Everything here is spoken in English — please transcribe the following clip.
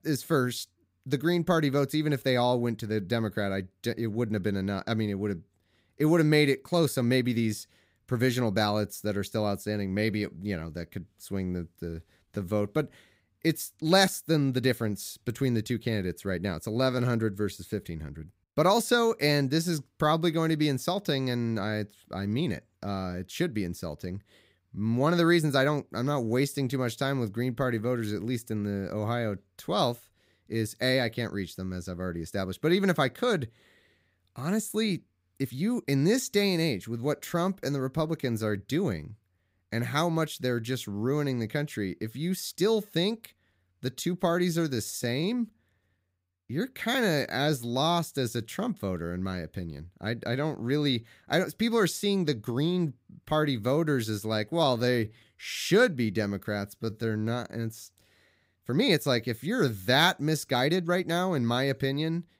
is first the green Party votes even if they all went to the Democrat I d- it wouldn't have been enough I mean it would have it would have made it close so maybe these provisional ballots that are still outstanding maybe it, you know that could swing the, the the vote but it's less than the difference between the two candidates right now it's 1100 versus 1500. But also, and this is probably going to be insulting, and I, I mean it, uh, it should be insulting. One of the reasons I don't, I'm not wasting too much time with Green Party voters, at least in the Ohio 12th, is A, I can't reach them as I've already established. But even if I could, honestly, if you, in this day and age, with what Trump and the Republicans are doing, and how much they're just ruining the country, if you still think the two parties are the same... You're kinda as lost as a Trump voter, in my opinion. I I don't really I don't people are seeing the Green Party voters as like, well, they should be Democrats, but they're not. And it's for me, it's like if you're that misguided right now, in my opinion,